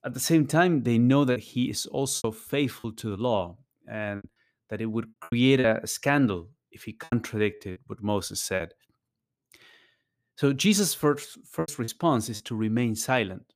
At the same time, they know that he is also faithful to the law and that it would create a scandal. If he contradicted what Moses said. So, Jesus' first, first response is to remain silent.